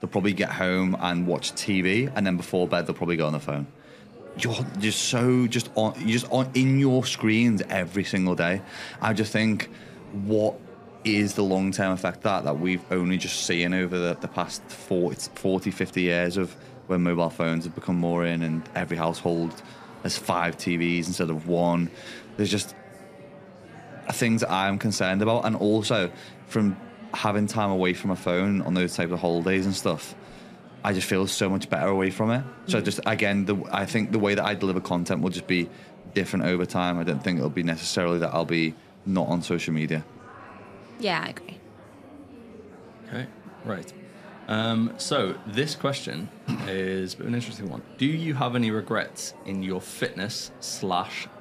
probably get home and watch tv and then before bed they'll probably go on the phone you're just so just on you're just on, in your screens every single day i just think what is the long-term effect that that we've only just seen over the, the past 40, 40 50 years of when mobile phones have become more in and every household as five TVs instead of one, there's just things that I am concerned about, and also from having time away from a phone on those types of holidays and stuff, I just feel so much better away from it. So mm-hmm. just again, the, I think the way that I deliver content will just be different over time. I don't think it'll be necessarily that I'll be not on social media. Yeah, I agree. Okay, right. Um, so, this question is an interesting one. Do you have any regrets in your fitness slash